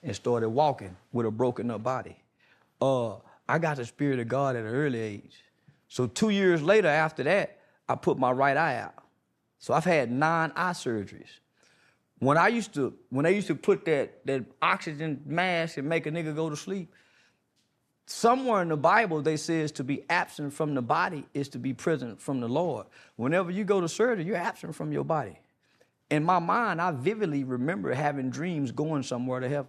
and started walking with a broken up body. Uh, I got the Spirit of God at an early age. So two years later, after that, I put my right eye out. So I've had nine eye surgeries when i used to when they used to put that that oxygen mask and make a nigga go to sleep somewhere in the bible they says to be absent from the body is to be present from the lord whenever you go to surgery you're absent from your body. in my mind i vividly remember having dreams going somewhere to